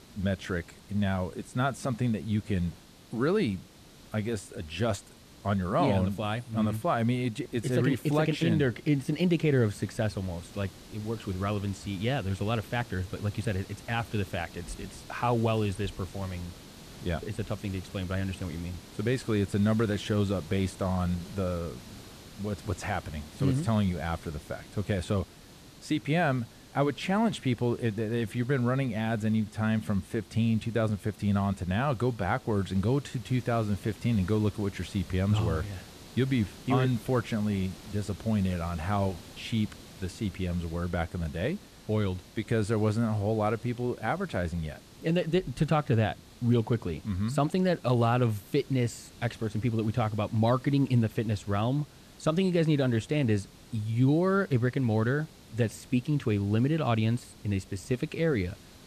metric. Now, it's not something that you can really, I guess, adjust on your own. Yeah, on the fly. Mm-hmm. On the fly. I mean, it, it's, it's a like reflection. A, it's, like an inder- it's an indicator of success almost. Like, it works with relevancy. Yeah, there's a lot of factors, but like you said, it, it's after the fact. It's, it's how well is this performing. Yeah. It's a tough thing to explain, but I understand what you mean. So basically, it's a number that shows up based on the... What's happening? So mm-hmm. it's telling you after the fact. Okay. So CPM, I would challenge people if you've been running ads anytime from 15, 2015 on to now, go backwards and go to 2015 and go look at what your CPMs oh, were. Yeah. You'll be you unfortunately were... disappointed on how cheap the CPMs were back in the day. Oiled. Because there wasn't a whole lot of people advertising yet. And the, the, to talk to that real quickly mm-hmm. something that a lot of fitness experts and people that we talk about marketing in the fitness realm, Something you guys need to understand is you're a brick and mortar that's speaking to a limited audience in a specific area.